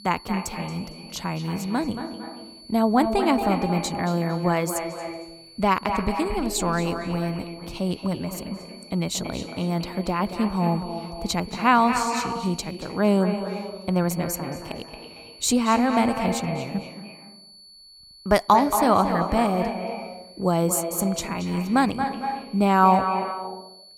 that contained Chinese money. Now, one thing I failed to mention earlier was that at the beginning of a story, when Kate went missing initially, and her dad came home to check the house, she, he checked her room, and there was no sign of Kate. She had her medication there, but also on her bed was some Chinese money. Now,